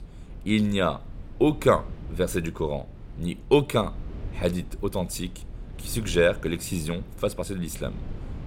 il n'y a aucun verset du Coran, ni aucun hadith authentique qui suggère que l'excision fasse partie de l'islam.